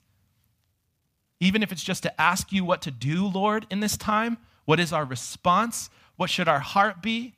Even if it's just to ask you what to do, Lord, in this time. What is our response? What should our heart be?